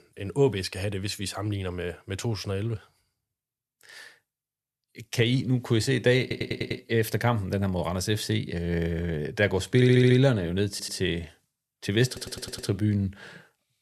end AAB en skal have det, hvis vi sammenligner med, med 2011. Kan I nu kunne I se i dag efter kampen, den her mod Randers FC, øh, der går spillerne jo ned til til Vesttribunen,